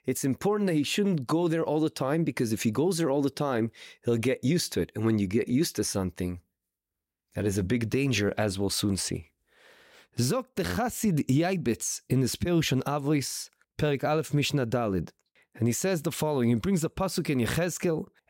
It's important that he shouldn't go there all the time because if he goes there all the time, he'll get used to it. And when you get used to something, that is a big danger, as we'll soon see. Zok in his Avris, Perik Aleph Mishnah Dalid. And he says the following: He brings the Pasuk in Yechezkel